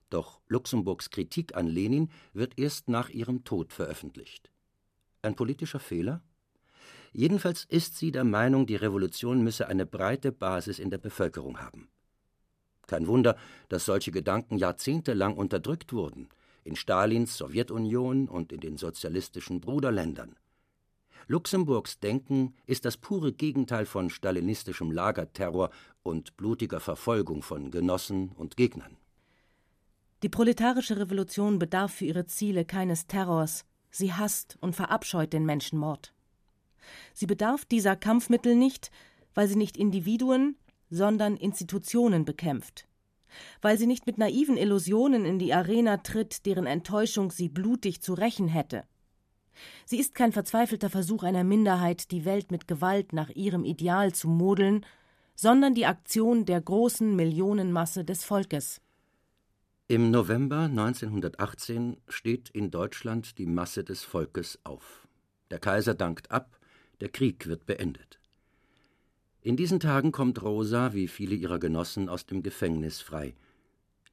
Doch Luxemburgs Kritik an Lenin wird erst nach ihrem Tod veröffentlicht. Ein politischer Fehler? Jedenfalls ist sie der Meinung, die Revolution müsse eine breite Basis in der Bevölkerung haben. Kein Wunder, dass solche Gedanken jahrzehntelang unterdrückt wurden, in Stalins Sowjetunion und in den sozialistischen Bruderländern. Luxemburgs Denken ist das pure Gegenteil von stalinistischem Lagerterror und blutiger Verfolgung von Genossen und Gegnern. Die proletarische Revolution bedarf für ihre Ziele keines Terrors, sie hasst und verabscheut den Menschenmord. Sie bedarf dieser Kampfmittel nicht, weil sie nicht Individuen, sondern Institutionen bekämpft. Weil sie nicht mit naiven Illusionen in die Arena tritt, deren Enttäuschung sie blutig zu rächen hätte. Sie ist kein verzweifelter Versuch einer Minderheit, die Welt mit Gewalt nach ihrem Ideal zu modeln, sondern die Aktion der großen Millionenmasse des Volkes. Im November 1918 steht in Deutschland die Masse des Volkes auf. Der Kaiser dankt ab, der Krieg wird beendet. In diesen Tagen kommt Rosa, wie viele ihrer Genossen, aus dem Gefängnis frei.